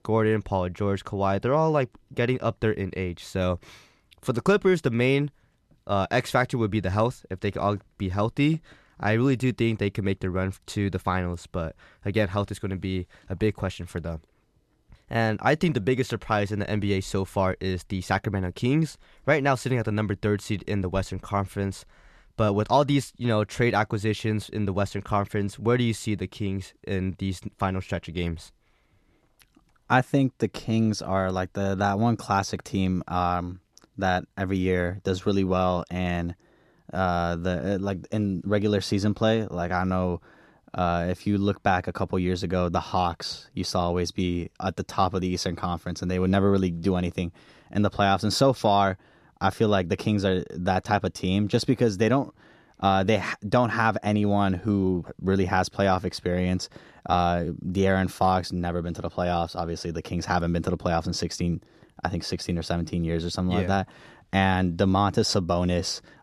Gordon, Paul George, Kawhi they're all like getting up there in age so for the Clippers the main uh, x-factor would be the health if they could all be healthy i really do think they can make the run to the finals but again health is going to be a big question for them and i think the biggest surprise in the nba so far is the sacramento kings right now sitting at the number third seed in the western conference but with all these you know trade acquisitions in the western conference where do you see the kings in these final stretch of games i think the kings are like the that one classic team um, that every year does really well and uh, the like in regular season play, like I know. Uh, if you look back a couple years ago, the Hawks used to always be at the top of the Eastern Conference, and they would never really do anything in the playoffs. And so far, I feel like the Kings are that type of team, just because they don't. Uh, they don't have anyone who really has playoff experience. Uh, De'Aaron Fox never been to the playoffs. Obviously, the Kings haven't been to the playoffs in sixteen, I think sixteen or seventeen years or something yeah. like that. And DeMontis Sabonis,